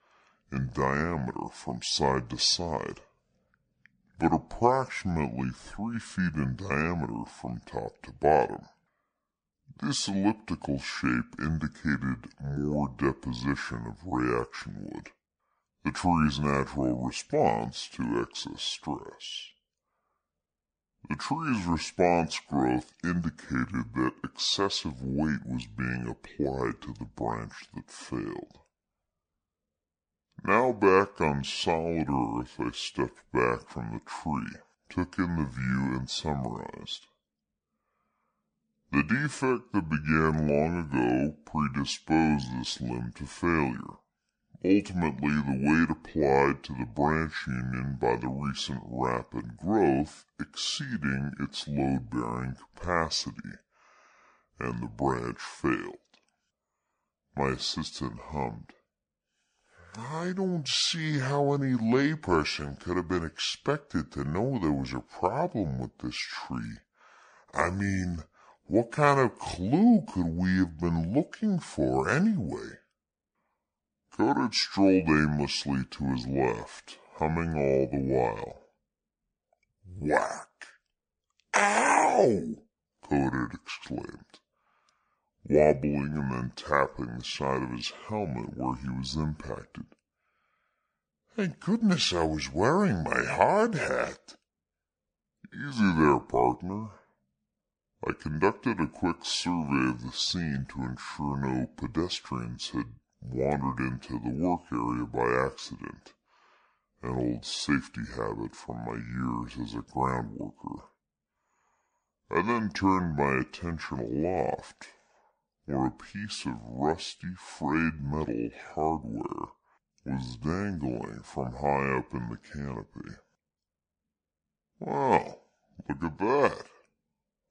in diameter from side to side. But approximately three feet in diameter from top to bottom. This elliptical shape indicated more deposition of reaction wood, the tree's natural response to excess stress. The tree's response growth indicated that excessive weight was being applied to the branch that failed. Now back on solid earth, I stepped back from the tree, took in the view, and summarized. The defect that began long ago predisposed this limb to failure. Ultimately, the weight applied to the branch union by the recent rapid growth exceeding its load-bearing capacity, and the branch failed. My assistant hummed. I don't see how any layperson could have been expected to know there was a problem with this tree. I mean, what kind of clue could we have been looking for anyway? Coded strolled aimlessly to his left, humming all the while. Whack! Ow! Coded exclaimed. Wobbling and then tapping the side of his helmet where he was impacted. Thank goodness I was wearing my hard hat. Easy there, partner. I conducted a quick survey of the scene to ensure no pedestrians had wandered into the work area by accident, an old safety habit from my years as a ground worker. I then turned my attention aloft, where a piece of rusty, frayed metal hardware was dangling from high up in the canopy. Well, look at that,